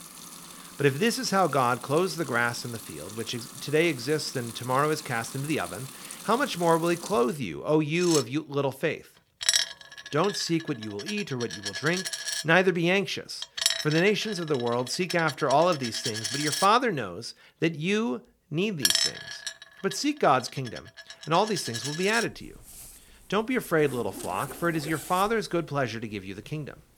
But if this is how God clothes the grass in the field, which today exists and tomorrow is cast into the oven, how much more will he clothe you, O you of little faith? Don't seek what you will eat or what you will drink, neither be anxious. For the nations of the world seek after all of these things, but your Father knows that you. Need these things, but seek God's kingdom, and all these things will be added to you. Don't be afraid, little flock, for it is your Father's good pleasure to give you the kingdom.